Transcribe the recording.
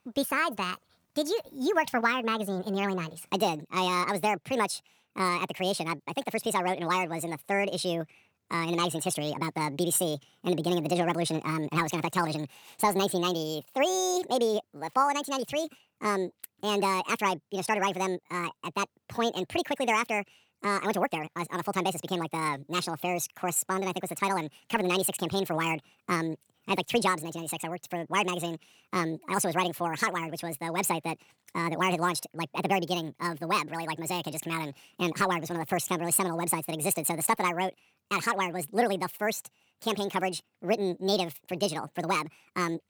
besides that did you you worked for Wired magazine in the early '90s? I did. I uh, I was there pretty much uh, at the creation. I, I think the first piece I wrote in Wired was in the third issue uh, in the magazine's history about the BBC and the beginning of the digital revolution um, and how it was going to affect television. So that was in 1993, maybe the fall of 1993. Um, and uh, after I you know started writing for them uh, at that. Point and pretty quickly thereafter, uh, I went to work there I, on a full time basis, became like the national affairs correspondent, I think was the title, and covered the 96 campaign for Wired. Um, I had like three jobs in 1996 I worked for Wired magazine, um, I also was writing for Hot Wired, which was the website that uh, that Wired had launched like at the very beginning of the web, really like Mosaic had just come out and. And Hotwired was one of the first kind of really seminal websites that existed. So, the stuff that I wrote at Hotwired was literally the first campaign coverage written native for digital for the web. Um,